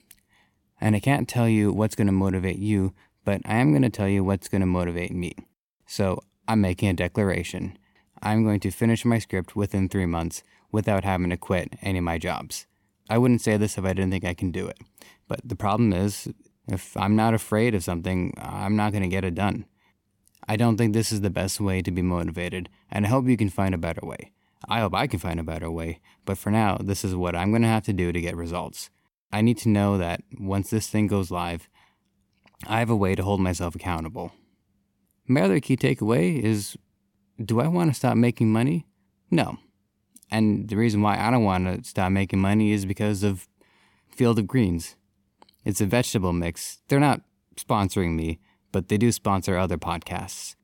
And I can't tell you what's going to motivate you, but I am going to tell you what's going to motivate me. So I'm making a declaration. I'm going to finish my script within three months without having to quit any of my jobs. I wouldn't say this if I didn't think I can do it. But the problem is, if I'm not afraid of something, I'm not going to get it done. I don't think this is the best way to be motivated, and I hope you can find a better way. I hope I can find a better way. But for now, this is what I'm going to have to do to get results. I need to know that once this thing goes live, I have a way to hold myself accountable. My other key takeaway is do I want to stop making money? No. And the reason why I don't want to stop making money is because of Field of Greens. It's a vegetable mix. They're not sponsoring me, but they do sponsor other podcasts,